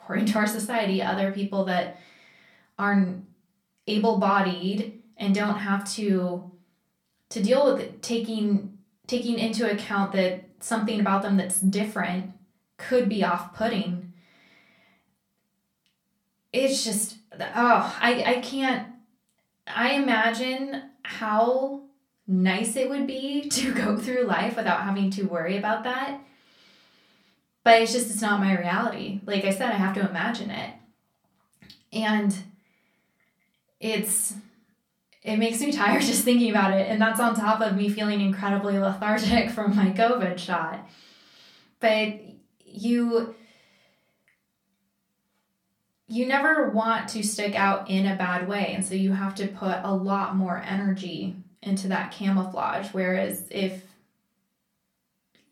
to our society, other people that aren't able-bodied and don't have to to deal with it, taking, taking into account that something about them that's different could be off-putting. It's just, oh, I, I can't, I imagine how nice it would be to go through life without having to worry about that but it's just it's not my reality. Like I said I have to imagine it. And it's it makes me tired just thinking about it and that's on top of me feeling incredibly lethargic from my covid shot. But you you never want to stick out in a bad way, and so you have to put a lot more energy into that camouflage whereas if